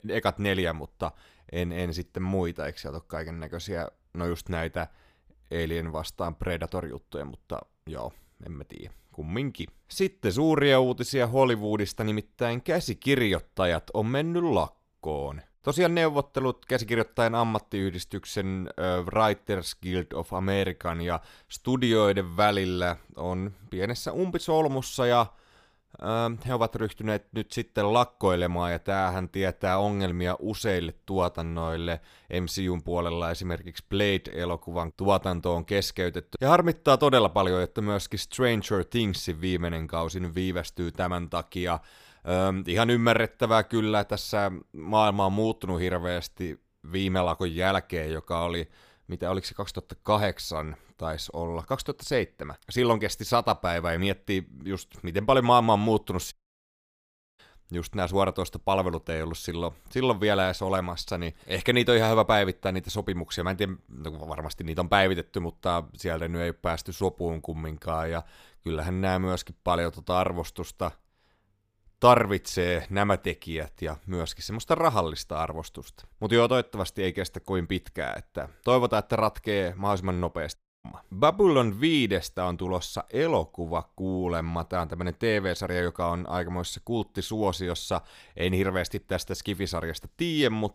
ekat neljä, mutta en, en sitten muita. Eikö sieltä ole kaiken näköisiä, no just näitä Alien vastaan Predator-juttuja, mutta Joo, emme tiedä kumminkin. Sitten suuria uutisia Hollywoodista, nimittäin käsikirjoittajat on mennyt lakkoon. Tosiaan neuvottelut käsikirjoittajan ammattiyhdistyksen, uh, Writers Guild of America ja studioiden välillä on pienessä umpitsolmussa ja he ovat ryhtyneet nyt sitten lakkoilemaan ja tämähän tietää ongelmia useille tuotannoille. MCUn puolella esimerkiksi Blade-elokuvan tuotanto on keskeytetty. Ja harmittaa todella paljon, että myöskin Stranger Thingsin viimeinen kausi viivästyy tämän takia. Ihan ymmärrettävää kyllä, että tässä maailma on muuttunut hirveästi viime lakon jälkeen, joka oli mitä oliko se 2008 taisi olla, 2007. Silloin kesti sata päivää ja miettii just miten paljon maailma on muuttunut siinä just nämä suoratoista palvelut ei ollut silloin, silloin vielä edes olemassa, niin ehkä niitä on ihan hyvä päivittää niitä sopimuksia. Mä en tiedä, no varmasti niitä on päivitetty, mutta sieltä ei ole päästy sopuun kumminkaan ja kyllähän nämä myöskin paljon tuota arvostusta tarvitsee nämä tekijät ja myöskin semmoista rahallista arvostusta. Mutta joo, toivottavasti ei kestä kuin pitkää, että toivotaan, että ratkee mahdollisimman nopeasti homma. Babylon 5 on tulossa elokuva kuulemma. Tämä on tämmöinen TV-sarja, joka on aikamoissa suosiossa. En hirveästi tästä Skifi-sarjasta tie,